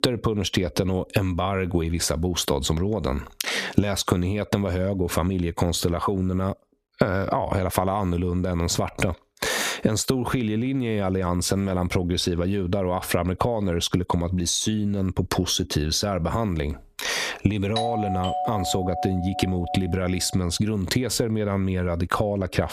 på universiteten och embargo i vissa bostadsområden. Läskunnigheten var hög och familjekonstellationerna äh, ja, i alla fall annorlunda än de svarta. En stor skiljelinje i alliansen mellan progressiva judar och afroamerikaner skulle komma att bli synen på positiv särbehandling. Liberalerna ansåg att den gick emot liberalismens grundteser medan mer radikala